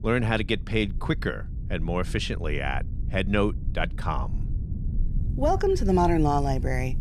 Learn how to get paid quicker and more efficiently at headnote.com. Welcome to the Modern Law Library.